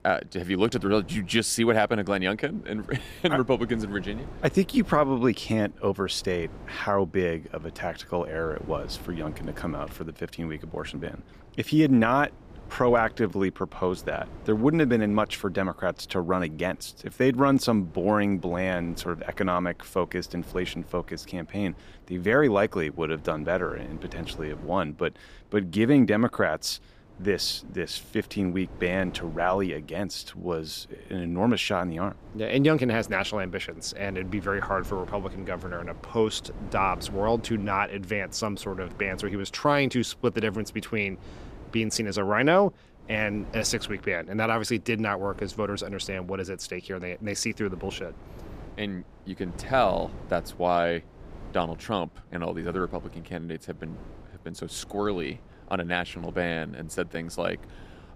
uh, have you looked at the real, did you just see what happened to Glenn Youngkin and, and I, Republicans in Virginia? I think you probably can't overstate how big of a tactical error it was for Youngkin to come out for the 15-week abortion ban. If he had not proactively proposed that there wouldn't have been much for democrats to run against if they'd run some boring bland sort of economic focused inflation focused campaign they very likely would have done better and potentially have won but but giving democrats this 15 week ban to rally against was an enormous shot in the arm yeah and youngkin has national ambitions and it'd be very hard for a republican governor in a post dobbs world to not advance some sort of ban so he was trying to split the difference between being seen as a rhino and a 6 week ban and that obviously did not work as voters understand what is at stake here and they and they see through the bullshit and you can tell that's why Donald Trump and all these other republican candidates have been have been so squirrely on a national ban and said things like